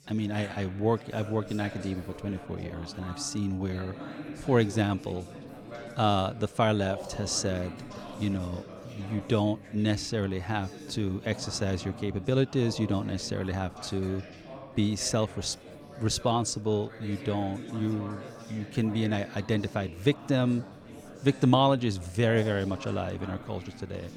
I mean, I, I work I've worked in academia for twenty four years, and I've seen where, for example, uh, the far left has said, you know, you don't necessarily have to exercise your capabilities, you don't necessarily have to be self-respect. Responsible, you don't you. You can be an identified victim. Victimology is very, very much alive in our culture today.